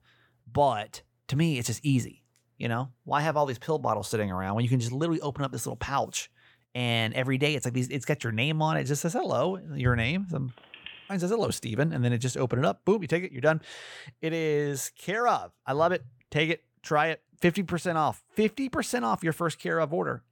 but to me, it's just easy. You know, why well, have all these pill bottles sitting around when you can just literally open up this little pouch? And every day, it's like these. It's got your name on it. it just says hello, your name. some Mine says hello, Steven and then it just opened it up. Boom! You take it. You're done. It is Care of. I love it. Take it. Try it. 50% off. 50% off your first Care of order.